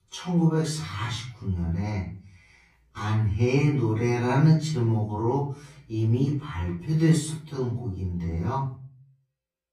(1949년에) 안내의 노래라는 제목으로 이미 발표됐었던 곡인데요.